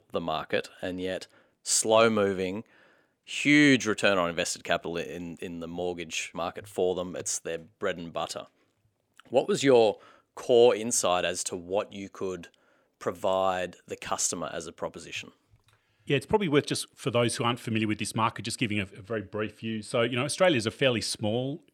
the market, and yet, slow moving, huge return on invested capital in, in the mortgage market for them. It's their bread and butter. What was your core insight as to what you could provide the customer as a proposition? yeah, it's probably worth just for those who aren't familiar with this market, just giving a, a very brief view. so, you know, australia is a fairly small